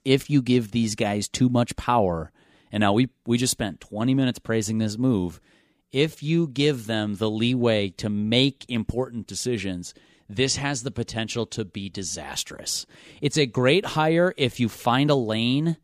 if you give these guys too much power. And now we we just spent twenty minutes praising this move. If you give them the leeway to make important decisions, this has the potential to be disastrous. It's a great hire if you find a lane.